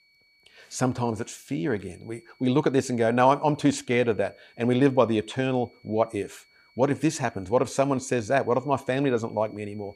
sometimes it's fear again we, we look at this and go no i'm too scared of that and we live by the eternal what if what if this happens? What if someone says that? What if my family doesn't like me anymore?